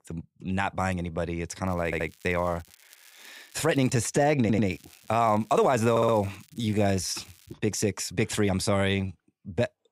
the not buying anybody it's kind of like they are threatening to stagnate um otherwise though you guys big 6 big 3 I'm sorry Be-